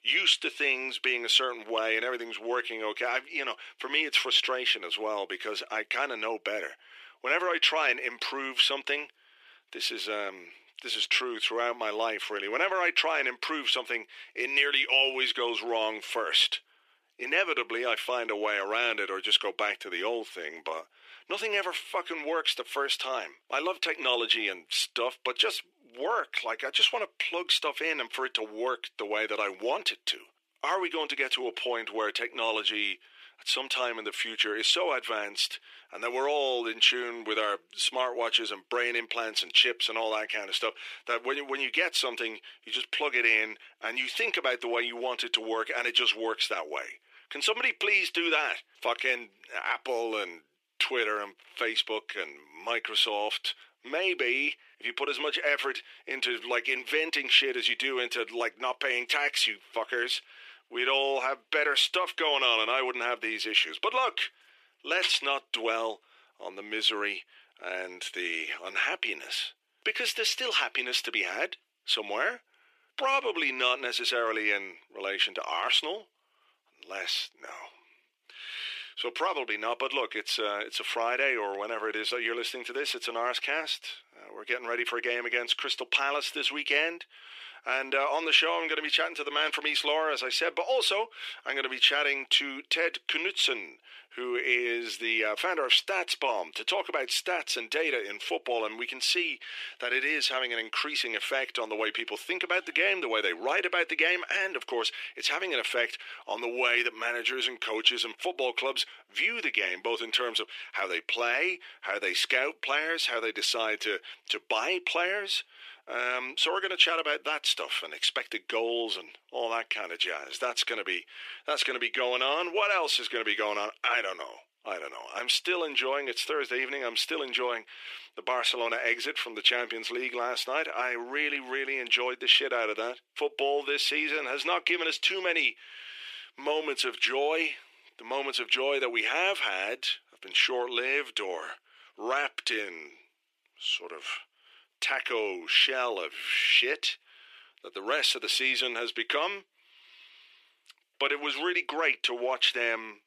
used to things being a certain way and everything's working okay, I, you know, for me it's frustration as well because I kind of know better. Whenever I try and improve something, this is um this is true throughout my life really. Whenever I try and improve something, it nearly always goes wrong first. Inevitably, I find a way around it or just go back to the old thing, but Nothing ever fucking works the first time. I love technology and stuff, but just work. Like I just want to plug stuff in and for it to work the way that I want it to. Are we going to get to a point where technology, at some time in the future, is so advanced and that we're all in tune with our smartwatches and brain implants and chips and all that kind of stuff that when you, when you get something, you just plug it in and you think about the way you want it to work and it just works that way? Can somebody please do that? Fucking Apple and. Twitter and Facebook and Microsoft. Maybe if you put as much effort into like inventing shit as you do into like not paying tax, you fuckers, we'd all have better stuff going on and I wouldn't have these issues. But look, let's not dwell on the misery and the unhappiness because there's still happiness to be had somewhere. Probably not necessarily in relation to Arsenal unless no. So probably not, but look—it's—it's uh, it's a Friday or whenever it is that you're listening to this. It's an Ars Cast. Uh, we're getting ready for a game against Crystal Palace this weekend and uh, on the show i'm going to be chatting to the man from East Laura as i said but also i'm going to be chatting to Ted Knutsen who is the founder of StatsBomb to talk about stats and data in football and we can see that it is having an increasing effect on the way people think about the game the way they write about the game and of course it's having an effect on the way that managers and coaches and football clubs view the game both in terms of how they play how they scout players how they decide to to buy players um, so we're going to chat about that stuff and expected goals and all that kind of jazz. That's going to be that's going to be going on. What else is going to be going on? I don't know. I don't know. I'm still enjoying. It's Thursday evening. I'm still enjoying the Barcelona exit from the Champions League last night. I really, really enjoyed the shit out of that. Football this season has not given us too many moments of joy. The moments of joy that we have had have been short-lived or wrapped in sort of taco shell of shit that the rest of the season has become but it was really great to watch them